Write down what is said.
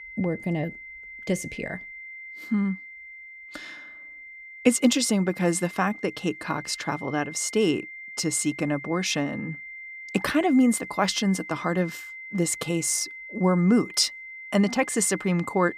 were going to disappear. Hmm. It's interesting because the fact that Kate Cox traveled out of state to seek an abortion. It kind of means the questions at the heart of this case were moot. And the Texas Supreme Court